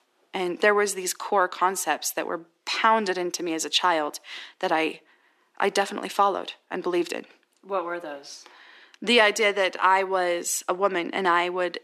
and there was these core concepts that were pounded into me as a child that I, I definitely followed and believed in what were those the idea that i was a woman and i would